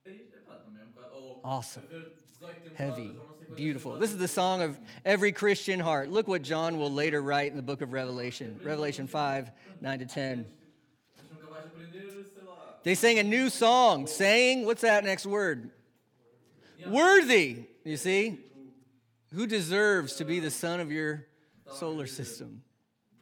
Awesome, heavy, beautiful. This is the song of every Christian heart. Look what John will later write in the book of Revelation, Revelation 5, 9 to 10. They sang a new song. Saying, what's that next word? Worthy. Worthy, you see. Who deserves to be the son of your solar system?